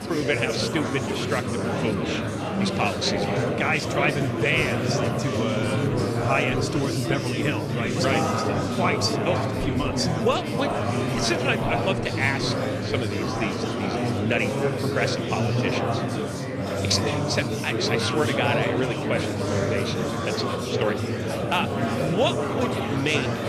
proven how stupid destructive and foolish these policies are guys driving vans into uh, high-end stores in beverly hills right and right. stealing stuff twice in oh, just a few months what would since I'd, I'd love to ask some of these these these nutty progressive politicians ex- except I, I swear to god i really question their motivations but that's another story uh, what would make